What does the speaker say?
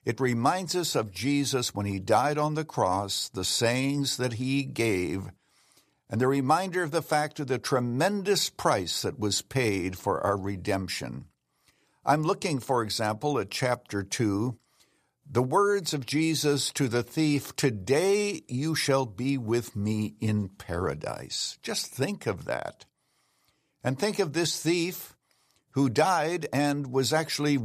It reminds us of Jesus when he died on the cross, the sayings that he gave, and the reminder of the fact of the tremendous price that was paid for our redemption. I'm looking, for example, at chapter 2. The words of Jesus to the thief, Today you shall be with me in paradise. Just think of that. And think of this thief who died and was actually